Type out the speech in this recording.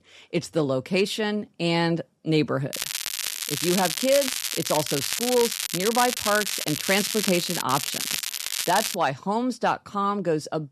it's the location and neighborhood. If you have kids, it's also schools, nearby parks, and transportation options. That's why homes.com goes